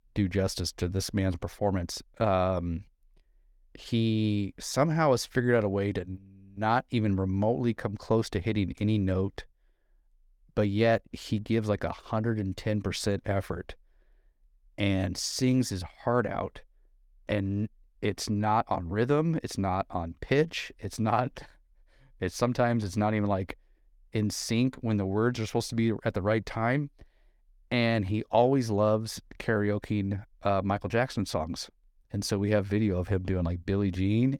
do justice to this man's performance. Um, he somehow has figured out a way to not even remotely come close to hitting any note, but yet he gives like hundred and ten percent effort and sings his heart out. And it's not on rhythm, it's not on pitch, it's not. It's sometimes it's not even like in sync when the words are supposed to be at the right time. And he always loves karaoke uh, Michael Jackson songs. And so we have video of him doing like Billie Jean